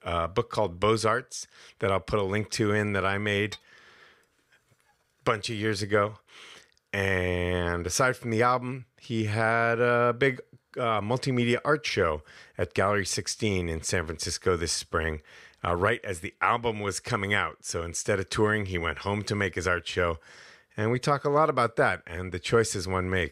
a book called Beaux Arts that I'll put a link to in that I made a bunch of years ago. And aside from the album, he had a big. Uh, multimedia art show at Gallery 16 in San Francisco this spring, uh, right as the album was coming out. So instead of touring, he went home to make his art show. And we talk a lot about that and the choices one